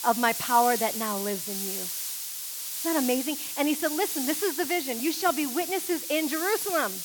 of my power that now lives in you. Is that amazing? And he said, listen, this is the vision. You shall be witnesses in Jerusalem